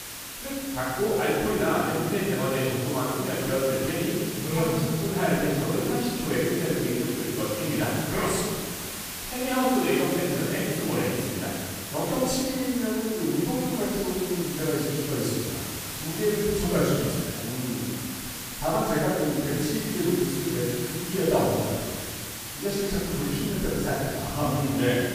쓱닦고 알콜이나 냄새 제거제 정도만 쓰면 되었을 테니, 음~ 30분 할 세척을 30초에 끝낼 수 있었을 것입니다. 그렇습니다. 케미하우스 애견매트는 액세스몰에 있습니다. 0.7이면은 그 운동용 매트로는 좀 문제가 있을 수가 있습니다. 두 개를 붙여 할 수도 있어요. 음. 다만 제가 그 벤치 위에 놓고 쓰는 매트 그 위에다 얹어야 되겠어요. 이 자식이 자꾸 조립식 매트에다 사니까 음. 네.